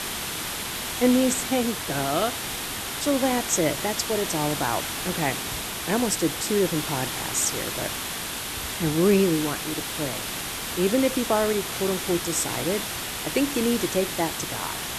And me saying, duh. So that's it. That's what it's all about. Okay. I almost did two different podcasts here, but I really want you to pray. Even if you've already, quote unquote, decided, I think you need to take that to God